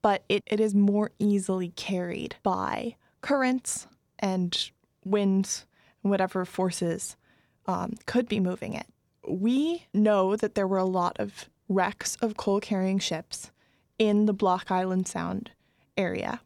but it, it is more easily carried by currents and winds and whatever forces um, could be moving it. We know that there were a lot of wrecks of coal carrying ships in the Block Island Sound area